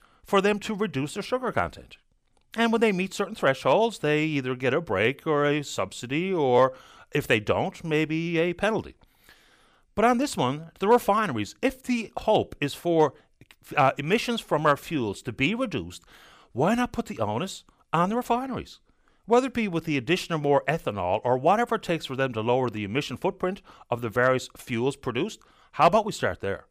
for them to reduce their sugar content. And when they meet certain thresholds, they either get a break or a subsidy, or if they don't, maybe a penalty. But on this one, the refineries, if the hope is for uh, emissions from our fuels to be reduced, why not put the onus on the refineries? Whether it be with the addition of more ethanol or whatever it takes for them to lower the emission footprint of the various fuels produced, how about we start there?